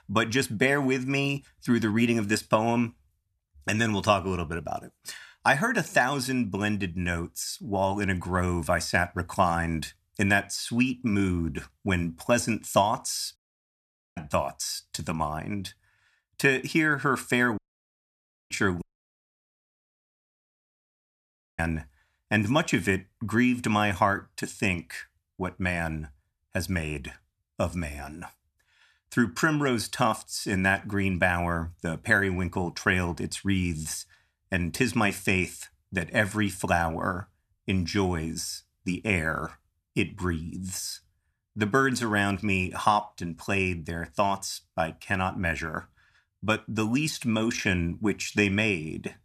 but just bear with me through the reading of this poem and then we'll talk a little bit about it I heard a thousand blended notes while in a grove I sat reclined in that sweet mood when pleasant thoughts sad thoughts to the mind to hear her fair nature link ran and much of it grieved my heart to think what man has made of man through primrose tufts in that green bower the periwinkle trailed its wreaths and 'tis my faith that every flower enjoys the air it breathes the birds around me hopped and played their thoughts i cannot measure but the least motion which they made,